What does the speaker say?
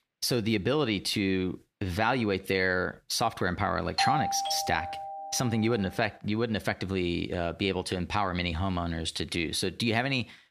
So, the ability to evaluate their software and power electronics stack something you wouldn't affect you wouldn't effectively uh, be able to empower many homeowners to do. So, do you have any